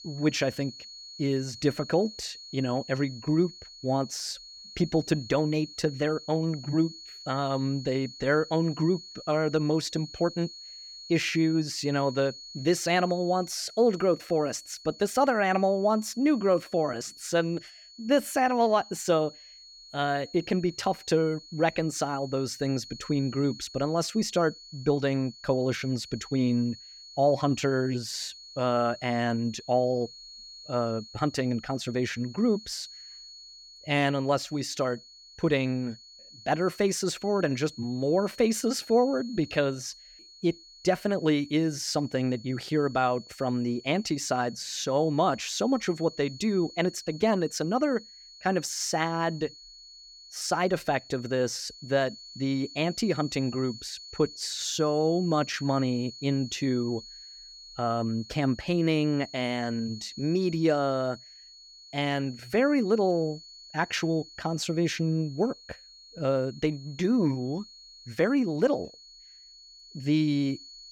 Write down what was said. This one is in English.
Which I think is difficult. You know, every group wants people to donate to their own group. Um, they their own group are the most important issues. You know, the this animal wants old growth forests, but this other animal wants new growth forests, and this animal wa-. so. Uh, it can be tough to reconcile those things between groups. But unless we start building coalitions between all hunters uh, and all uh, hunting and conservation groups, and unless we start putting better faces forward and just more faces forward, because it definitely is something that you hear about from the anti side so much, so much of what they do. And it's, again, it's another kind of sad. Side effect of this that the anti hunting groups put so much money into um, campaigning and media and very little actual conservation work. Uh, they do very little. The